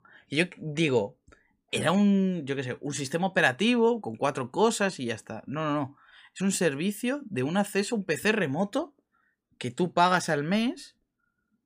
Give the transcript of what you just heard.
Y yo digo, era un yo qué sé, un sistema operativo con cuatro cosas y ya está. No, no, no. Es un servicio de un acceso a un PC remoto que tú pagas al mes